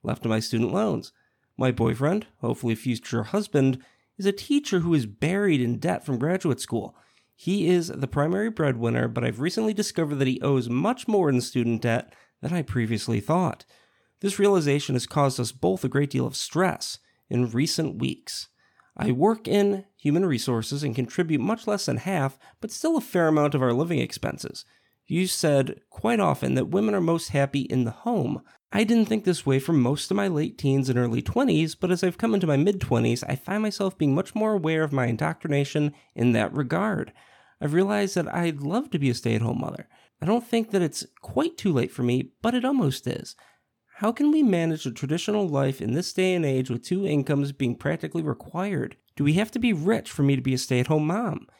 left to my student loans my boyfriend hopefully future husband is a teacher who is buried in debt from graduate school he is the primary breadwinner, but I've recently discovered that he owes much more in student debt than I previously thought. This realization has caused us both a great deal of stress in recent weeks. I work in human resources and contribute much less than half, but still a fair amount of our living expenses. You said quite often that women are most happy in the home. I didn't think this way for most of my late teens and early 20s, but as I've come into my mid 20s, I find myself being much more aware of my indoctrination in that regard. I've realized that I'd love to be a stay at home mother. I don't think that it's quite too late for me, but it almost is. How can we manage a traditional life in this day and age with two incomes being practically required? Do we have to be rich for me to be a stay at home mom?